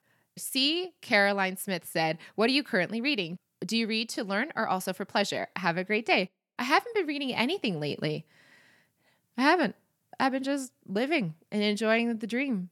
See Caroline Smith said, What are you currently reading? Do you read to learn or also for pleasure? Have a great day. I haven't been reading anything lately. I haven't. I've been just living and enjoying the dream,